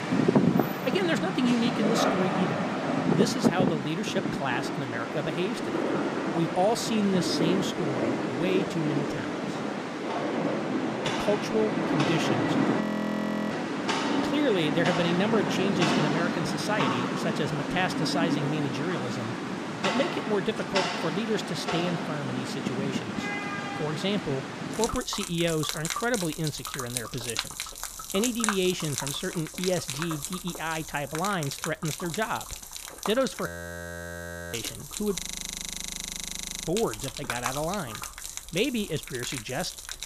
Again, there's nothing unique in this story either. This is how the leadership class in America behaves today. We've all seen this same story way too many times. The Cultural Conditions for Clearly, there have been a number of changes in American society, such as metastasizing managerialism, that make it more difficult for leaders to stand firm in these situations. For example, corporate CEOs are incredibly insecure in their positions. Any deviation from certain ESG DEI type lines threatens their job. Ditto's for organization who would boards if they got out of line. Maybe, as Trier suggests,